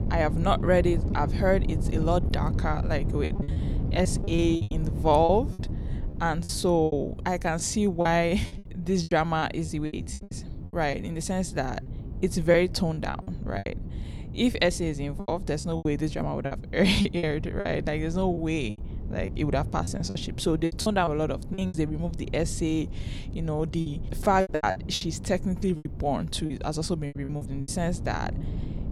i have not read it i've heard it's a lot darker like with s.a involved and so i can see why this drama is the way it is right in the sense that it's very toned down right if s.a is involved there's no way this drama would have aired right like there's no way like it would have passed censorship so they've toned down a lot of things they removed the s.a you know the fact that she's technically reborn too has also been removed in the sense that